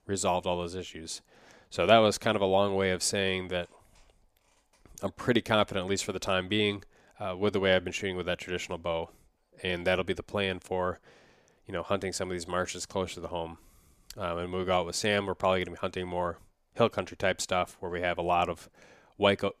resolved all those issues. So, that was kind of a long way of saying that I'm pretty confident, at least for the time being, uh, with the way I've been shooting with that traditional bow, and that'll be the plan for. You know, hunting some of these marshes close to the home, um, and we go out with Sam. We're probably going to be hunting more hill country type stuff, where we have a lot of white oak,